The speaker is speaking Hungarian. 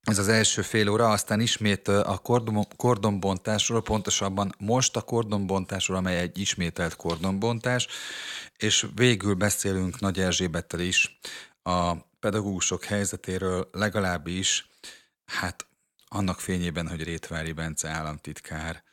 ez az első fél óra, aztán ismét a kordonbontásról, pontosabban most a kordonbontásról, amely egy ismételt kordonbontás, és végül beszélünk Nagy Erzsébettel is a pedagógusok helyzetéről legalábbis, hát annak fényében, hogy Rétvári Bence államtitkár